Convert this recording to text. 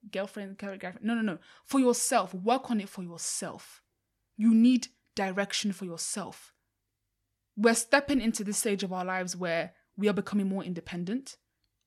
girlfriend, girlfriend No, no, no. For yourself, work on it for yourself. You need direction for yourself. We're stepping into this stage of our lives where we are becoming more independent,